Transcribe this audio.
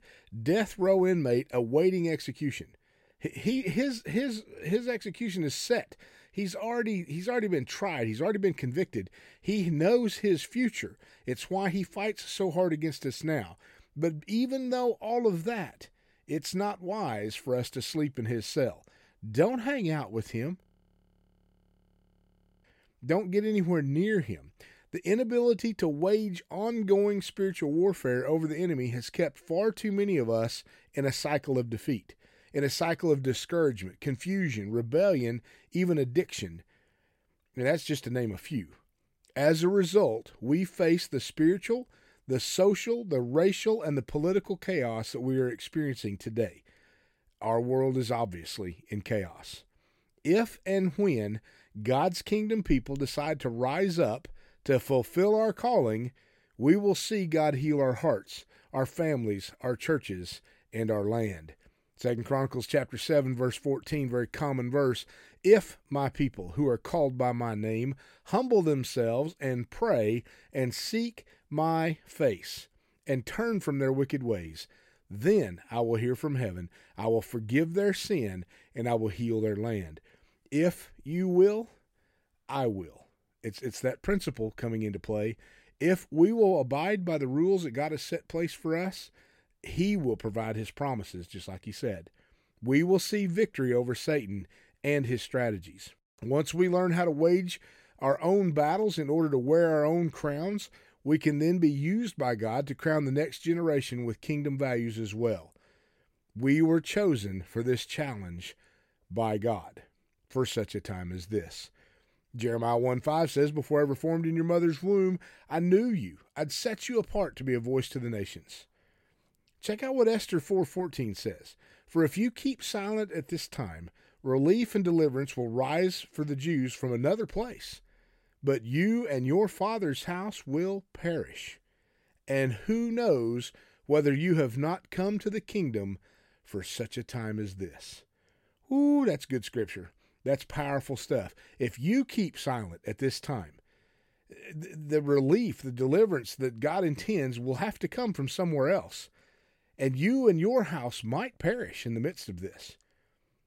death row inmate awaiting execution. He his his his execution is set. He's already he's already been tried. He's already been convicted. He knows his future. It's why he fights so hard against us now. But even though all of that, it's not wise for us to sleep in his cell. Don't hang out with him. Don't get anywhere near him. The inability to wage ongoing spiritual warfare over the enemy has kept far too many of us in a cycle of defeat. In a cycle of discouragement, confusion, rebellion, even addiction. I and mean, that's just to name a few. As a result, we face the spiritual, the social, the racial, and the political chaos that we are experiencing today. Our world is obviously in chaos. If and when God's kingdom people decide to rise up to fulfill our calling, we will see God heal our hearts, our families, our churches, and our land. 2 Chronicles chapter 7, verse 14, very common verse. If my people who are called by my name humble themselves and pray and seek my face and turn from their wicked ways, then I will hear from heaven, I will forgive their sin, and I will heal their land. If you will, I will. It's it's that principle coming into play. If we will abide by the rules that God has set place for us, he will provide His promises, just like He said. We will see victory over Satan and His strategies. Once we learn how to wage our own battles in order to wear our own crowns, we can then be used by God to crown the next generation with kingdom values as well. We were chosen for this challenge by God for such a time as this. Jeremiah 1:5 says, "Before I ever formed in your mother's womb, I knew you. I'd set you apart to be a voice to the nations." Check out what Esther 4:14 says. For if you keep silent at this time, relief and deliverance will rise for the Jews from another place, but you and your father's house will perish. And who knows whether you have not come to the kingdom for such a time as this. Ooh, that's good scripture. That's powerful stuff. If you keep silent at this time, th- the relief, the deliverance that God intends will have to come from somewhere else. And you and your house might perish in the midst of this.